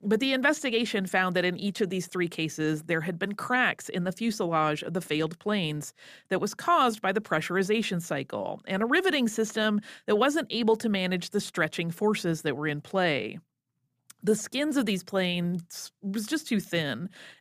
But the investigation found that in each of these three cases, there had been cracks in the fuselage of the failed planes that was caused by the pressurization cycle and a riveting system that wasn't able to manage the stretching forces that were in play the skins of these planes was just too thin